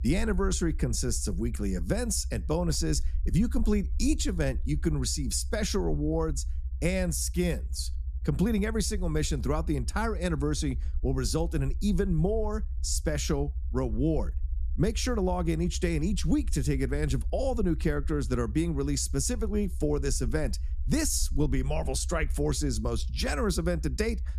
The anniversary consists of weekly events and bonuses. If you complete each event, you can receive special rewards and skins. Completing every single mission throughout the entire anniversary will result in an even more special reward. Make sure to log in each day and each week to take advantage of all the new characters that are being released specifically for this event. This will be Marvel Strike Force's most generous event to date,